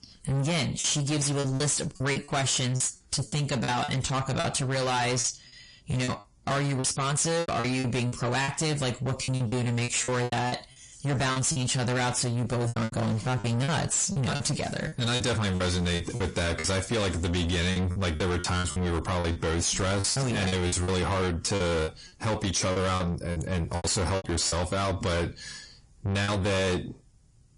And again, she gives you a list of great questions to think about and talk about to realize you know, are you responsive? Are you being proactive? Like, what can you do to make sure that? you're balancing each other out so you both aren't going fucking nuts you know together and i definitely resonate with that because i feel like at the beginning like there were times when we were probably both stressed oh, yeah. and it was really hard to help each other out and, and also help yourself out but now that